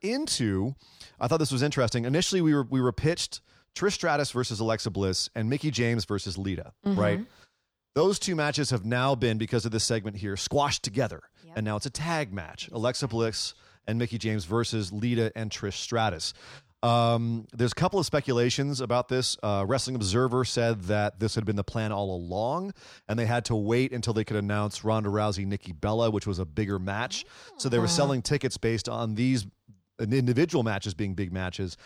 into i thought this was interesting initially we were, we were pitched trish stratus versus alexa bliss and mickey james versus lita mm-hmm. right those two matches have now been because of this segment here squashed together yep. and now it's a tag match it's alexa nice. bliss and mickey james versus lita and trish stratus um, there's a couple of speculations about this. Uh, Wrestling Observer said that this had been the plan all along, and they had to wait until they could announce Ronda Rousey Nikki Bella, which was a bigger match. Mm-hmm. So they were selling tickets based on these individual matches being big matches,